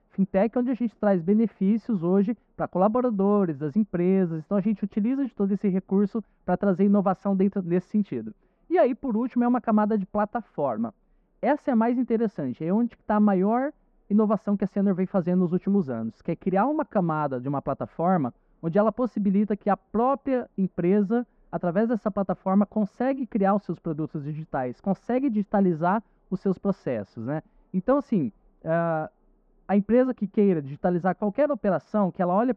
fintech, onde a gente traz benefícios hoje para colaboradores, das empresas. Então, a gente utiliza de todo esse recurso para trazer inovação dentro nesse sentido. E aí, por último, é uma camada de plataforma. Essa é a mais interessante, é onde está a maior inovação que a Senor vem fazendo nos últimos anos, que é criar uma camada de uma plataforma onde ela possibilita que a própria empresa, através dessa plataforma, consegue criar os seus produtos digitais, consegue digitalizar os seus processos. Né? Então, assim, uh, a empresa que queira digitalizar qualquer operação, que ela olha